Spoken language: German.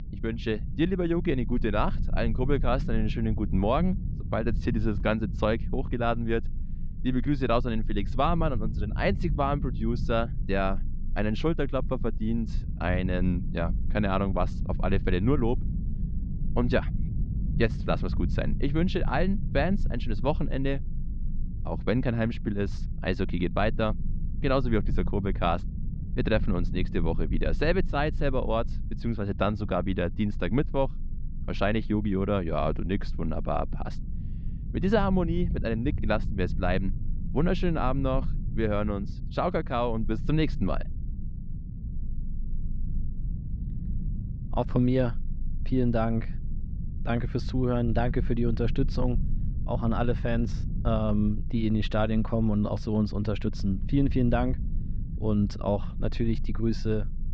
Ich wünsche dir, lieber Yogi, eine gute Nacht. Einen Gruppelkasten, einen schönen guten Morgen. Sobald jetzt hier dieses ganze Zeug hochgeladen wird. Liebe Grüße raus an den Felix Warmann und unseren einzig warmen Producer, der... Einen Schulterklopfer verdient, einen, ja, keine Ahnung, was, auf alle Fälle nur Lob. Und ja, jetzt lassen was gut sein. Ich wünsche allen Fans ein schönes Wochenende, auch wenn kein Heimspiel ist. Eishockey geht weiter. Genauso wie auf dieser Kurbelcast. Wir treffen uns nächste Woche wieder. Selbe Zeit, selber Ort, beziehungsweise dann sogar wieder Dienstag, Mittwoch. Wahrscheinlich, Yubi, oder? Ja, du nix, wunderbar, passt. Mit dieser Harmonie, mit einem Nick lassen wir es bleiben. Wunderschönen Abend noch, wir hören uns. Ciao, Kakao und bis zum nächsten Mal. Auch von mir vielen Dank. Danke fürs Zuhören. Danke für die Unterstützung. Auch an alle Fans, ähm, die in die Stadien kommen und auch so uns unterstützen. Vielen, vielen Dank. Und auch natürlich die Grüße